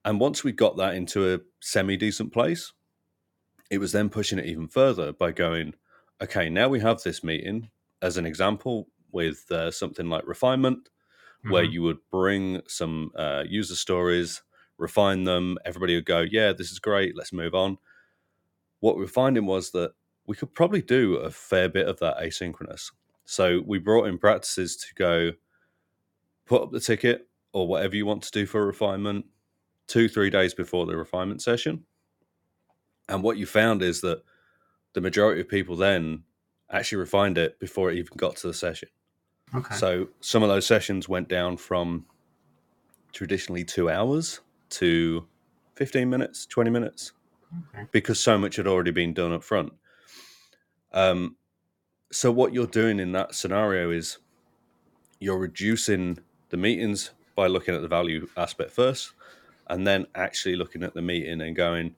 and once we got that into a semi decent place, it was then pushing it even further by going, okay, now we have this meeting as an example with uh, something like refinement, mm-hmm. where you would bring some uh, user stories refine them, everybody would go, yeah, this is great, let's move on. what we we're finding was that we could probably do a fair bit of that asynchronous. so we brought in practices to go put up the ticket or whatever you want to do for a refinement two, three days before the refinement session. and what you found is that the majority of people then actually refined it before it even got to the session. Okay. so some of those sessions went down from traditionally two hours to 15 minutes 20 minutes okay. because so much had already been done up front um, so what you're doing in that scenario is you're reducing the meetings by looking at the value aspect first and then actually looking at the meeting and going